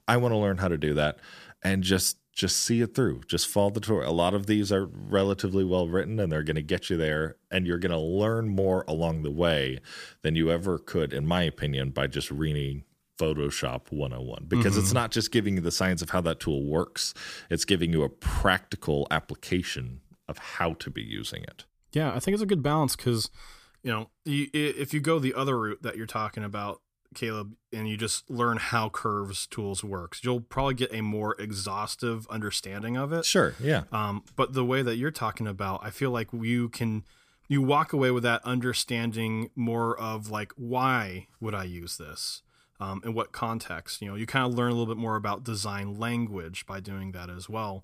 I want to learn how to do that. And just just see it through just follow the tour. A lot of these are relatively well written and they're going to get you there and you're going to learn more along the way than you ever could in my opinion by just reading Photoshop 101 because mm-hmm. it's not just giving you the science of how that tool works, it's giving you a practical application of how to be using it. Yeah, I think it's a good balance cuz you know, if you go the other route that you're talking about caleb and you just learn how curves tools works you'll probably get a more exhaustive understanding of it sure yeah um but the way that you're talking about i feel like you can you walk away with that understanding more of like why would i use this um in what context you know you kind of learn a little bit more about design language by doing that as well